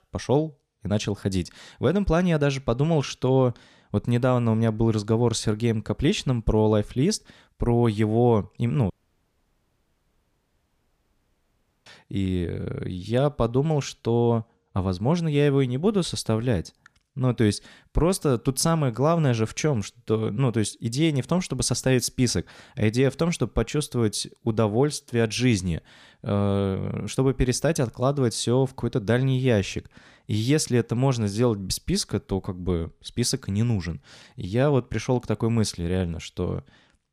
пошел. И начал ходить. В этом плане я даже подумал, что вот недавно у меня был разговор с Сергеем Капличным про лайфлист, про его ну, И я подумал: что А возможно, я его и не буду составлять. Ну, то есть просто тут самое главное же в чем, что, ну, то есть идея не в том, чтобы составить список, а идея в том, чтобы почувствовать удовольствие от жизни, чтобы перестать откладывать все в какой-то дальний ящик. И если это можно сделать без списка, то как бы список не нужен. И я вот пришел к такой мысли реально, что,